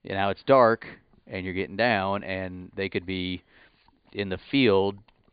You now it's dark, and you're getting down, and they could be in the field,